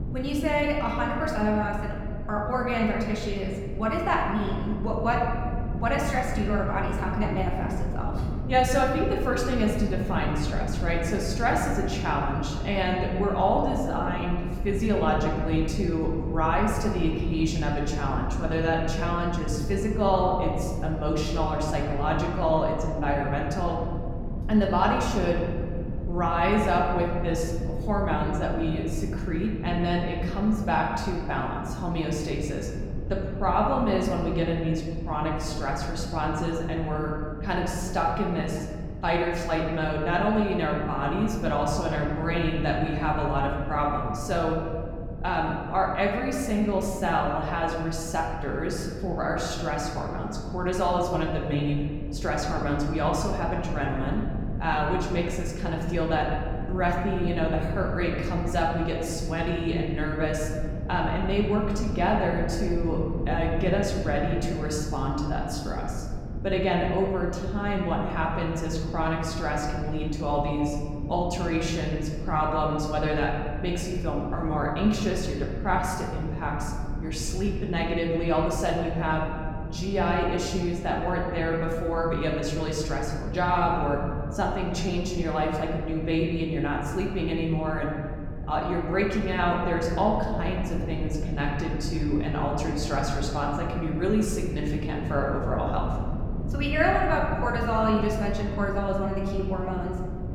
When you say 100% of us and our organs, our tissues. What does that mean? What what what does stress do to our bodies? How can it manifest itself? Yeah. So I think the first thing is to define stress, right? So stress is a challenge, and we're all designed physiologically to rise to the occasion of a challenge. Whether that challenge is physical, it's emotional or psychological, it's environmental, and the body should rise up with this hormones that we secrete and then it comes back to balance homeostasis the problem is when we get in these chronic stress responses and we're kind of stuck in this fight-or-flight mode not only in our bodies but also in our brain that we have a lot of problems so um, our every single cell has receptors for our stress hormones cortisol is one of the main stress hormones we also have adrenaline uh, which makes us kind of feel that breathy, you know, the heart rate comes up, we get sweaty and nervous. Um, and they work together to uh, get us ready to respond to that stress. But again, over time, what happens is chronic stress can lead to all these alterations, problems, whether that makes you feel more anxious, you're depressed, it impacts your sleep negatively. All of a sudden, you have GI issues that weren't there before, but you have this really stressful job or Something changed in your life, like a new baby, and you're not sleeping anymore, and uh, you're breaking out. There's all kinds of things connected to an altered stress response that can be really significant for our overall health. So, we hear a lot about cortisol. You just mentioned cortisol is one of the key hormones.